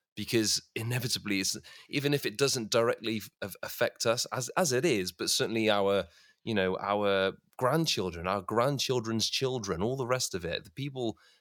because inevitably it's even if it doesn't directly affect us as as it is but certainly our you know our grandchildren our grandchildren's children all the rest of it the people